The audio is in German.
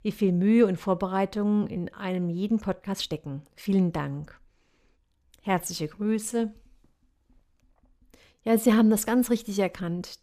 wie viel Mühe und Vorbereitung in einem jeden Podcast stecken. Vielen Dank. Herzliche Grüße. Ja, Sie haben das ganz richtig erkannt.